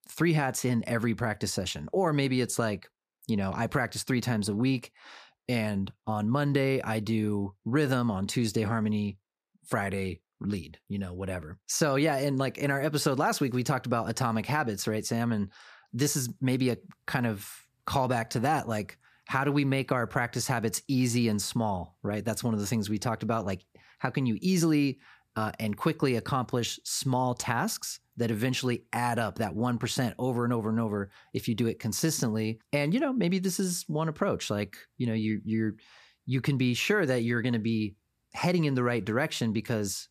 three hats in every practice session, or maybe it's like, you know, I practice three times a week. And on Monday, I do rhythm on Tuesday, harmony Friday, lead, you know, whatever. So, yeah. And like in our episode last week, we talked about atomic habits, right, Sam? And this is maybe a kind of callback to that. Like, how do we make our practice habits easy and small, right? That's one of the things we talked about. Like, how can you easily uh, and quickly accomplish small tasks? that eventually add up that 1% over and over and over if you do it consistently and you know maybe this is one approach like you know you you're you can be sure that you're going to be heading in the right direction because